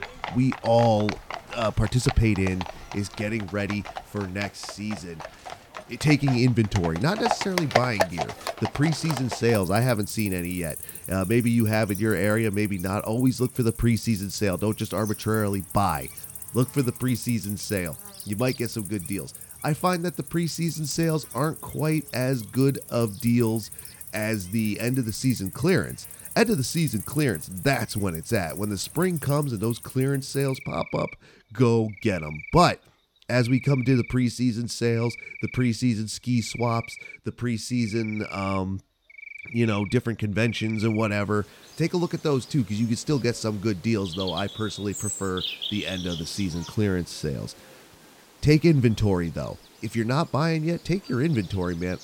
we all uh, participate in is getting ready for next season. It, taking inventory, not necessarily buying gear. The preseason sales, I haven't seen any yet. Uh, maybe you have in your area, maybe not. Always look for the preseason sale. Don't just arbitrarily buy. Look for the preseason sale. You might get some good deals. I find that the preseason sales aren't quite as good of deals. As the end of the season clearance, end of the season clearance, that's when it's at. When the spring comes and those clearance sales pop up, go get them. But as we come to the preseason sales, the preseason ski swaps, the preseason, um, you know, different conventions and whatever, take a look at those too, because you can still get some good deals, though. I personally prefer the end of the season clearance sales. Take inventory, though. If you're not buying yet, take your inventory, man.